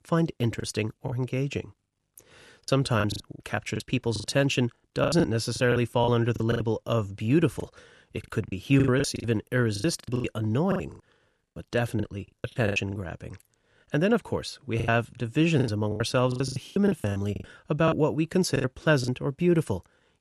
find interesting or engaging. Sometimes what captures people's attention doesn't necessarily fall under the label of beautiful. It could be humorous, even irresistibly annoying, but definitely attention grabbing. And then, of course, we have divisions among ourselves as a human family about what we consider pleasant or beautiful,